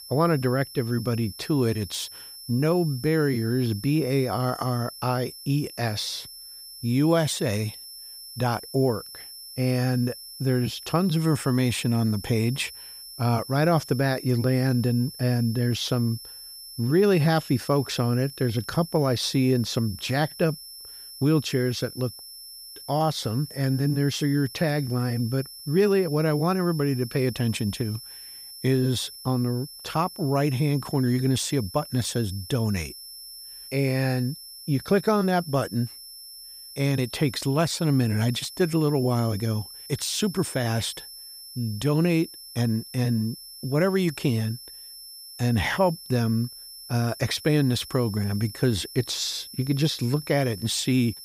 I want to direct everybody to it. It's no Barriers, B A R R I E S, USA.org. dot org, and there's tons of information on the page. Uh, right off the bat, you land, and and there's some really happy folks on it. There's a couple I see in some jacked up wheelchairs that look awesome, and then there's your tagline. But really, what I want everybody to pay attention to. Is on the top right hand corner. You're going to see a button that says "Donate," and you click on that button, and it takes less than a minute. I just did it a little while ago. It's super fast. Donate and and whatever you can, and help them uh, expand this program because it's. You can just look at it and see